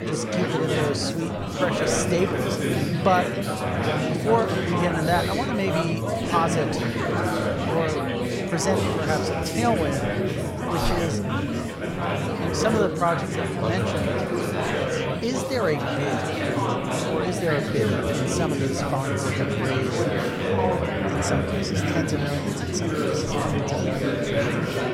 just keep it in those sweet, precious stables. But before we get into that, I want to maybe posit or present perhaps a tailwind, which is some of the projects that we've mentioned, is there a bid or is there a bidder in some of these funds that have raised in some cases, tens of millions, in some cases, hundreds of millions.